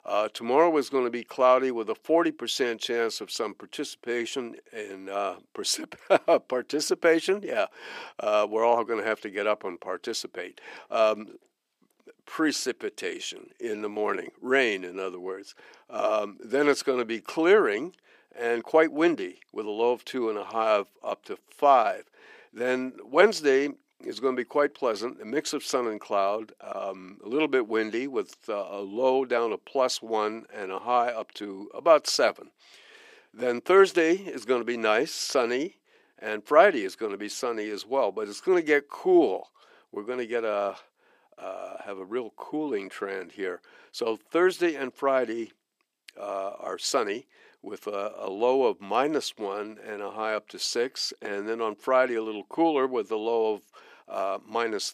Uh, tomorrow is going to be cloudy with a 40% chance of some participation in uh, participation. Yeah, uh, we're all going to have to get up and participate. Um, Precipitation in the morning, rain in other words. Um, then it's going to be clearing and quite windy with a low of two and a high of up to five. Then Wednesday is going to be quite pleasant, a mix of sun and cloud, um, a little bit windy with uh, a low down to plus one and a high up to about seven. Then Thursday is going to be nice, sunny, and Friday is going to be sunny as well, but it's going to get cool. We're going to get a uh, have a real cooling trend here. So Thursday and Friday uh, are sunny with a, a low of minus 1 and a high up to 6. And then on Friday a little cooler with a low of uh, minus